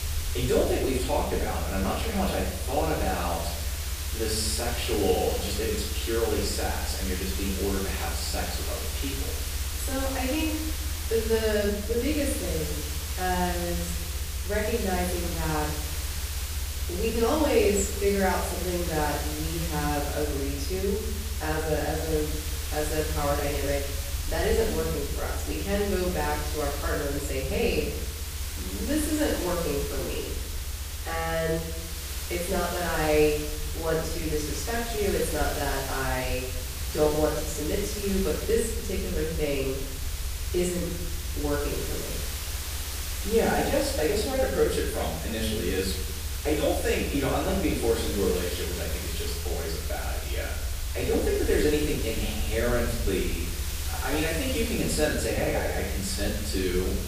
I don't think we've talked about, and I'm not sure how much I've thought about the sexual just if it's purely sex and you're just being ordered to have sex with other people. So, I think the the biggest thing is recognizing that we can always figure out something that we have agreed to as a as a as a power dynamic that isn't working for us. We can go back to our partner and say, "Hey, this isn't working for me." And it's not that I want to disrespect you it's not that i don't want to submit to you but this particular thing isn't working for me yeah i guess i guess where i'd approach it from initially is i don't think you know unlike being forced into a relationship which i think is just always a bad idea i don't think that there's anything inherently i mean i think you can consent and say hey i, I consent to